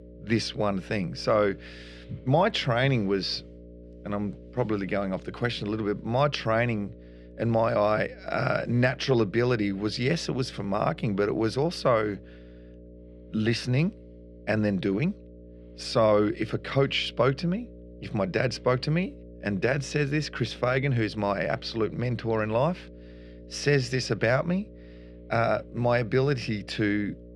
this one thing. So, my training was, and I'm probably going off the question a little bit my training and my uh, natural ability was yes, it was for marking, but it was also listening and then doing. So, if a coach spoke to me, if my dad spoke to me, and dad says this, Chris Fagan, who's my absolute mentor in life, says this about me. Uh, my ability to